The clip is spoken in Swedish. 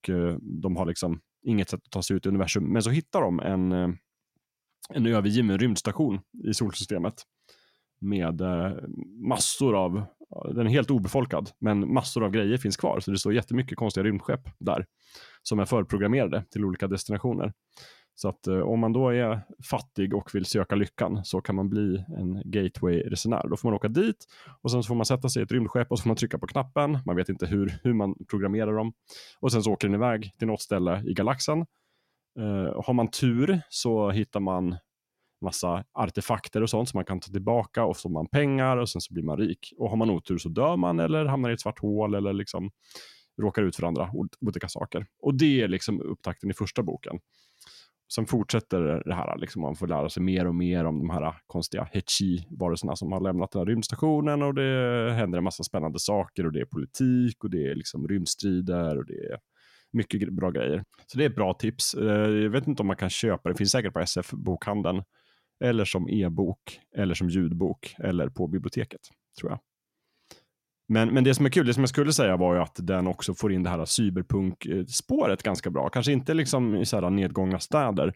eh, de har liksom inget sätt att ta sig ut i universum, men så hittar de en, en, en övergiven rymdstation i solsystemet med massor av, den är helt obefolkad, men massor av grejer finns kvar, så det står jättemycket konstiga rymdskepp där som är förprogrammerade till olika destinationer. Så att, eh, om man då är fattig och vill söka lyckan så kan man bli en gateway-resenär. Då får man åka dit och sen så får man sätta sig i ett rymdskepp och så får man trycka på knappen. Man vet inte hur, hur man programmerar dem. Och sen så åker den iväg till något ställe i galaxen. Eh, och har man tur så hittar man massa artefakter och sånt som så man kan ta tillbaka och så får man pengar och sen så blir man rik. Och har man otur så dör man eller hamnar i ett svart hål eller liksom råkar ut för andra olika saker. Och det är liksom upptakten i första boken. Sen fortsätter det här, liksom man får lära sig mer och mer om de här konstiga Hitchi-varelserna som har lämnat den här rymdstationen, och det händer en massa spännande saker, och det är politik, och det är liksom rymdstrider, och det är mycket bra grejer. Så det är ett bra tips. Jag vet inte om man kan köpa det, det finns säkert på SF-bokhandeln, eller som e-bok, eller som ljudbok, eller på biblioteket, tror jag. Men, men det som är kul, det som jag skulle säga var ju att den också får in det här cyberpunk spåret ganska bra. Kanske inte liksom i nedgångna städer,